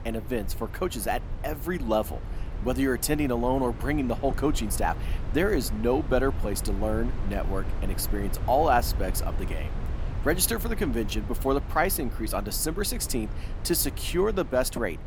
and events for coaches at every level. Whether you're attending alone or bringing the whole coaching staff, there is no better place to learn, network, and experience all aspects of the game. Register for the convention before the price increase on December 16th to secure the best rate.